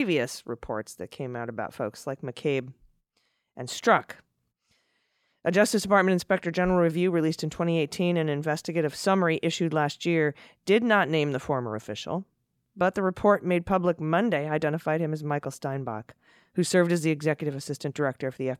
reports that came out about folks like mccabe and struck a Justice Department Inspector General Review released in 2018 an investigative summary issued last year did not name the former official, but the report made public Monday identified him as Michael Steinbach, who served as the Executive Assistant Director of the